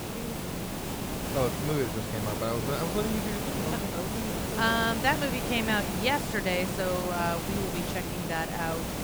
what are you looking at? Oh, it's a movie that just came out. But I was I was letting you do your thing. I was okay. gonna. I was gonna, was gonna um, like... that movie came out yesterday, so uh, we will be checking that out